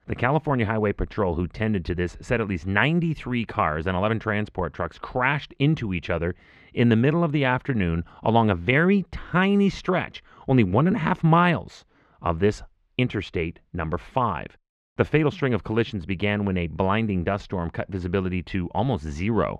the california highway patrol who tended to this said at least 93 cars and 11 transport trucks crashed into each other in the middle of the afternoon along a very tiny stretch only one and a half miles of this interstate number five the fatal string of collisions began when a blinding dust storm cut visibility to almost zero.